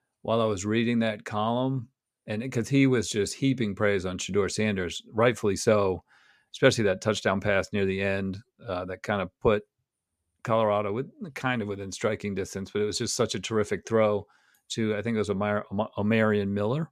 while i was reading that column and because he was just heaping praise on shador sanders rightfully so especially that touchdown pass near the end uh, that kind of put colorado with, kind of within striking distance but it was just such a terrific throw to i think it was a, my- a marion miller